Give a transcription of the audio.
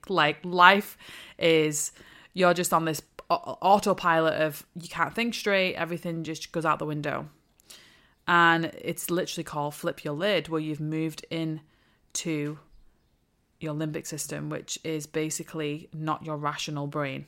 Like, life is, you're just on this autopilot of you can't think straight, everything just goes out the window. And it's literally called flip your lid, where you've moved in to your limbic system which is basically not your rational brain.